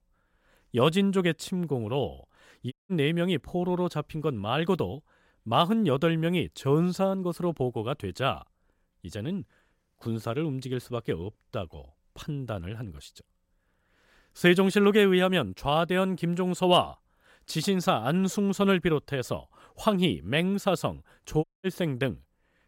여진족의 침공으로 64명이 포로로 잡힌 것 말고도 48명이 전사한 것으로 보고가 되자 이제는 군사를 움직일 수밖에 없다고 판단을 한 것이죠. 세종실록에 의하면 좌대원 김종서와 지신사 안승선을 비롯해서 황희, 맹사성, 조말생 등